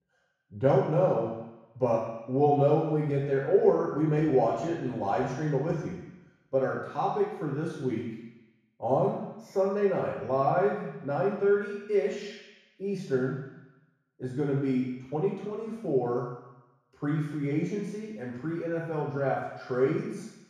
don't know but we'll know when we get there or we may watch it and live stream it with you but our topic for this week on Sunday night live 9 30 ish eastern is going to be 2024 pre free agency and pre NFL draft trades